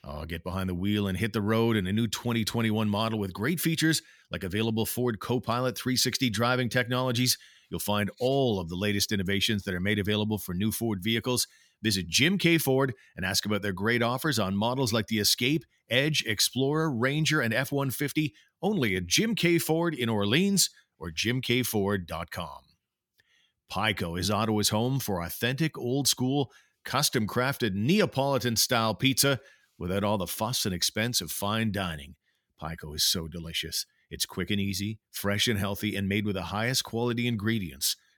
Oh, get behind the wheel and hit the road in a new 2021 model with great features like available Ford Copilot 360 driving technologies. You'll find all of the latest innovations that are made available for new Ford vehicles. Visit Jim K. Ford and ask about their great offers on models like the Escape, Edge, Explorer, Ranger, and F 150 only at Jim K. Ford in Orleans or jimkford.com. Pico is Ottawa's home for authentic, old school, custom crafted Neapolitan style pizza. Without all the fuss and expense of fine dining, Pico is so delicious. It's quick and easy, fresh and healthy, and made with the highest quality ingredients.